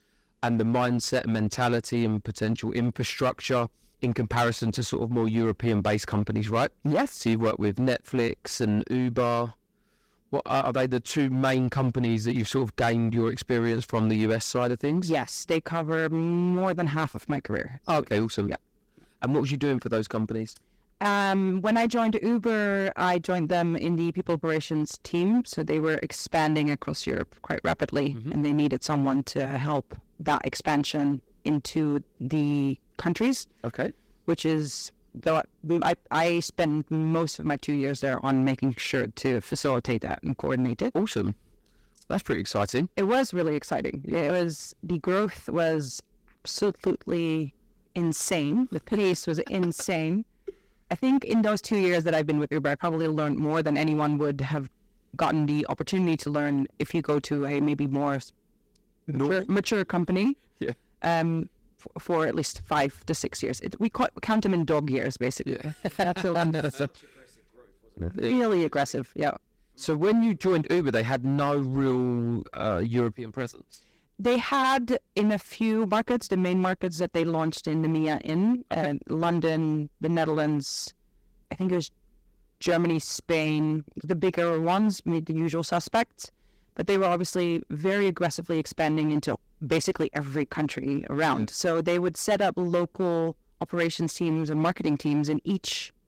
and the mindset and mentality and potential infrastructure in comparison to sort of more European based companies, right? Yes. So you've worked with Netflix and Uber. What, are they the two main companies that you've sort of gained your experience from the US side of things? Yes, they cover more than half of my career. Okay, awesome. Yeah. And what were you doing for those companies? Um, when I joined Uber, I joined them in the people operations team. So they were expanding across Europe quite rapidly, mm-hmm. and they needed someone to help that expansion into the countries. Okay. Which is though i i spent most of my two years there on making sure to facilitate that and coordinate it awesome that's pretty exciting it was really exciting yeah. it was the growth was absolutely insane the pace was insane i think in those two years that i've been with uber i probably learned more than anyone would have gotten the opportunity to learn if you go to a maybe more mature, nope. mature company Yeah. Um, for at least five to six years. It, we co- count them in dog years, basically. Yeah. that's a no, Really aggressive, yeah. So when you joined Uber, they had no real uh, European presence? They had in a few markets, the main markets that they launched in, the MIA and okay. uh, London, the Netherlands, I think it was Germany, Spain, the bigger ones made the usual suspects. But they were obviously very aggressively expanding into basically every country around. Mm-hmm. So they would set up local operations teams and marketing teams in each